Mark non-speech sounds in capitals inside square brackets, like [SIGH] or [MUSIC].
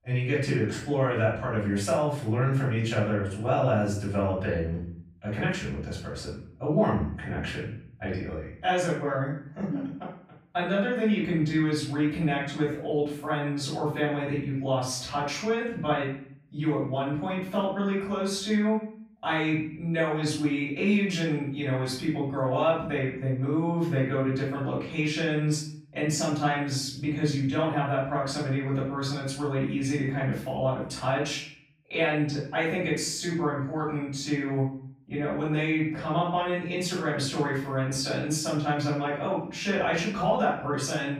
and you get to explore that part of yourself learn from each other as well as developing a connection with this person a warm connection ideally as it were [LAUGHS] Another thing you can do is reconnect with old friends or family that you've lost touch with but you at one point felt really close to. I know as we age and, you know, as people grow up, they they move, they go to different locations, and sometimes because you don't have that proximity with a person, it's really easy to kind of fall out of touch. And I think it's super important to you know, when they come up on an Instagram story, for instance, sometimes I'm like, oh shit, I should call that person